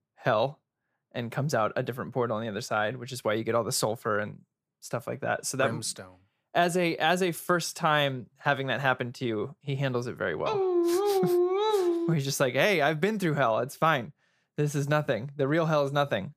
hell and comes out a different portal on the other side, which is why you get all the sulfur and stuff like that. So that Brimstone. as a as a first time having that happen to you, he handles it very well. Where he's just like, Hey, I've been through hell, it's fine. This is nothing. The real hell is nothing.